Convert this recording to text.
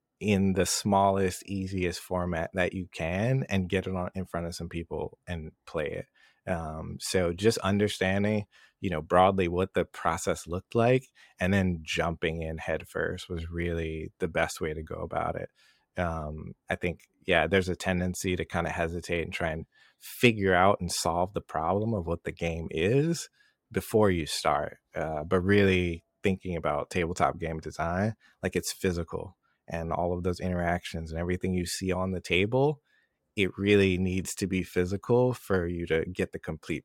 in the smallest, easiest format that you can and get it on in front of some people and play it. Um, so just understanding, you know broadly what the process looked like and then jumping in head first was really the best way to go about it. Um, i think yeah there's a tendency to kind of hesitate and try and figure out and solve the problem of what the game is before you start uh, but really thinking about tabletop game design like it's physical and all of those interactions and everything you see on the table it really needs to be physical for you to get the